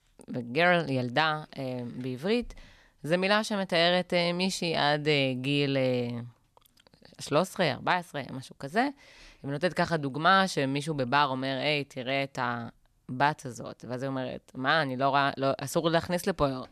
ילדה בעברית, זו מילה שמתארת מישהי עד גיל... 13, 14, משהו כזה. אני נותנת ככה דוגמה שמישהו בבר אומר, היי, hey, תראה את הבת הזאת. ואז היא אומרת, מה, אני לא רואה, לא, אסור להכניס לפה